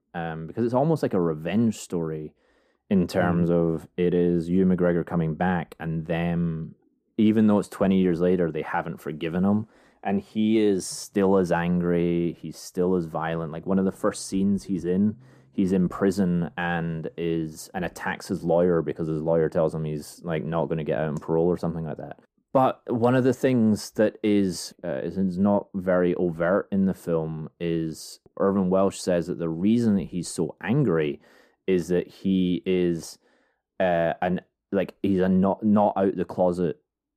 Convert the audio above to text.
um, because it's almost like a revenge story in terms mm. of it is Hugh McGregor coming back and them, even though it's twenty years later, they haven't forgiven him and he is still as angry. He's still as violent. Like one of the first scenes he's in, he's in prison and is and attacks his lawyer because his lawyer tells him he's like not going to get out on parole or something like that. But one of the things that is uh, is not very overt in the film is Irvin Welsh says that the reason that he's so angry is that he is, uh, an, like he's a not not out of the closet uh,